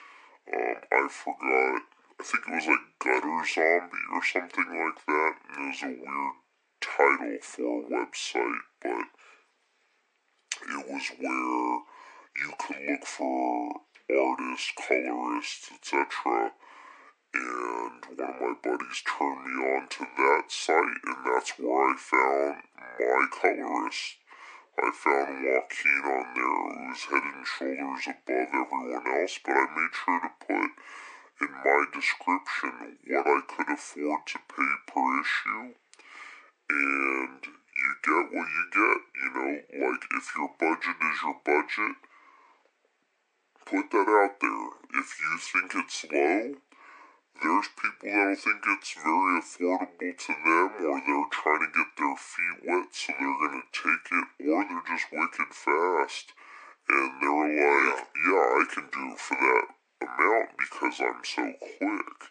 Um, I forgot; I think it was like Gutter Zombie or something like that, and it was a weird title for a website. But it was where you could look for artists, colorists, etc. And one of my buddies turned me on to that site, and that's where I found my colorist. I found Joaquin on there; it he was head and shoulders above everyone else. But I made sure to put in my description what I could afford to pay per issue and you get what you get you know like if your budget is your budget put that out there if you think it's low there's people that'll think it's very affordable to them or they're trying to get their feet wet so they're going to take it or they're just wicked fast and they're like yeah. yeah i can do it for that amount because i'm so quick